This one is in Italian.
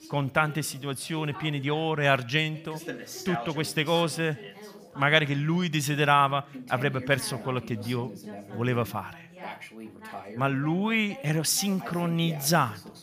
con tante situazioni piene di ore e argento, Tutte queste cose magari che lui desiderava avrebbe perso quello che Dio voleva fare, ma lui era sincronizzato.